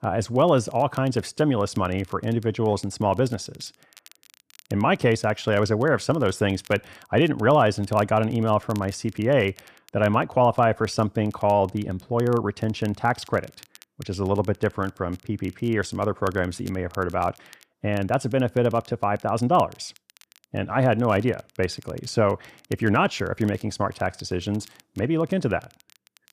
uh, as well as all kinds of stimulus money for individuals and small businesses. In my case, actually, I was aware of some of those things, but I didn't realize until I got an email from my CPA that I might qualify for something called the Employer Retention Tax Credit, which is a little bit different from PPP or some other programs that you may have heard about. And that's a benefit of up to $5,000. And I had no idea, basically. So if you're not sure if you're making smart tax decisions, maybe look into that.